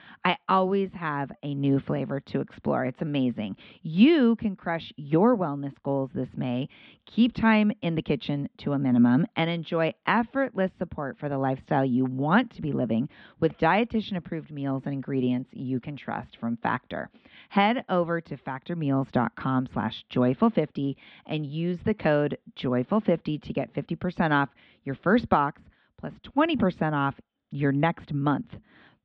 I always have a new flavor to explore. It's amazing. You can crush your wellness goals this May, keep time in the kitchen to a minimum, and enjoy effortless support for the lifestyle you want to be living with dietitian-approved meals and ingredients you can trust from Factor. Head over to factormeals.com/joyful50 and use the code JOYFUL50 to get 50% off your first Box plus 20% off your next month.